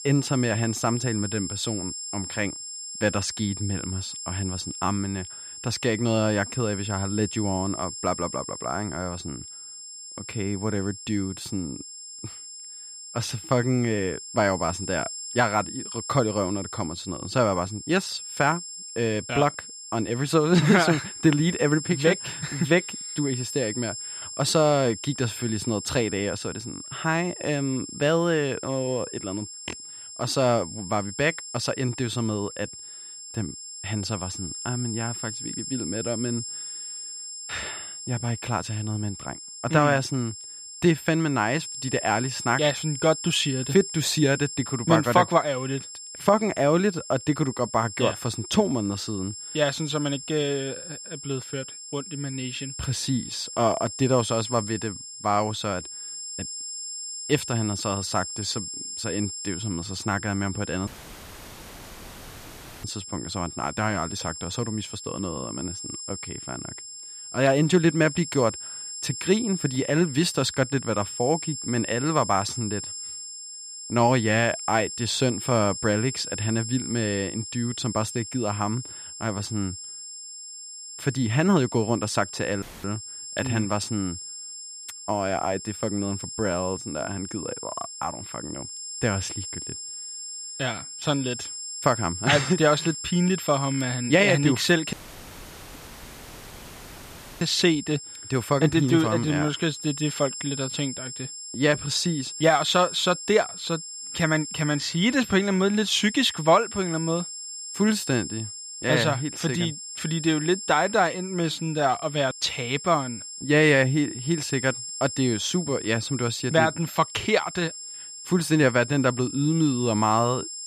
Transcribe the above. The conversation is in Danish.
endte så med at have en samtale med den person omkring, hvad der skete mellem os. Og han var sådan, ammen. der sker ikke noget, og jeg er ked af, hvis jeg har let you on, og bla bla bla bla, bla Og jeg var sådan, okay, whatever, dude. Sådan. og så fucking øh, var jeg jo bare sådan der. Jeg er ret kold i røven, når det kommer til noget. Så jeg var jeg bare sådan, yes, fair, ja. Æ, block, on every soul, ja. så delete every picture, væk. væk, du eksisterer ikke mere, og så gik der selvfølgelig, sådan noget tre dage, og så er det sådan, hej, um, hvad, uh, og oh, et eller andet, og så var vi back, og så endte det jo så med, at dem, han så var sådan, ej, men jeg er faktisk virkelig vild med dig, men, jeg er bare ikke klar til, at have noget med en dreng, og der ja. var jeg sådan, det er fandme nice, fordi det er ærligt snak. Ja, sådan godt, du siger det. Fedt, du siger det. Det kunne du Men bare Men fuck, godt have... var ærgerligt. Fucking ærgerligt, og det kunne du godt bare have gjort ja. for sådan to måneder siden. Ja, sådan så man ikke øh, er blevet ført rundt i managen. Præcis. Og, og det, der jo også var ved det, var jo så, at, at efter han så havde sagt det, så, så endte det jo som, at så snakkede jeg med ham på et andet tidspunkt, og så var han, nej, det har jeg aldrig sagt, og så har du misforstået noget, og man er sådan, okay, fair nok. Og jeg endte jo lidt med at blive gjort til grin, fordi alle vidste også godt lidt, hvad der foregik, men alle var bare sådan lidt Nå ja, ej, det er synd for Bralix, at han er vild med en dude, som bare slet gider ham. Og jeg var sådan, fordi han havde jo gået rundt og sagt til alle, at mm. han var sådan, Åh, ja, ej, det er fucking noget for sådan der, og han gider ikke, og I don't fucking know. Det var også lidt. Ja, sådan lidt. Fuck ham. det er også lidt pinligt for ham, at han, ja, ja, at han det ikke jo. selv kan se det. Det er jo fucking pinligt for er ham, det ja. Måske, det, det er, folk, der tænker, der er det, folk lidt har tænkt, ikke det? Ja, præcis. Ja, og så, så der, så kan man, kan man sige det på en eller anden måde, lidt psykisk vold på en eller anden måde. Fuldstændig. Ja, altså, ja helt fordi, sikkert. Fordi det er jo lidt dig, der er ind med sådan der, at være taberen. Ja, ja, he, helt sikkert. Og det er jo super, ja, som du også siger. Være den forkerte. Fuldstændig at være den, der er blevet ydmyget og meget.